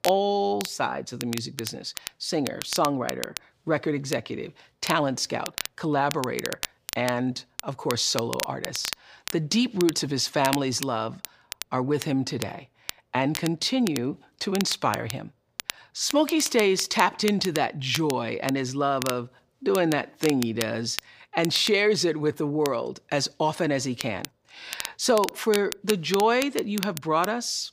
all sides of the music business singer, songwriter, record executive, talent scout, collaborator, and of course, solo artist. The deep roots of his family's love are with him today and continue to inspire him. Smokey stays tapped into that joy and his love of doing that thing he does and shares it with the world as often as he can. So, for the joy that you have brought us